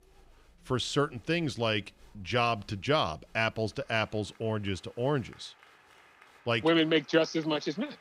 for certain things like job to job apples to apples oranges to oranges like women make just as much as men.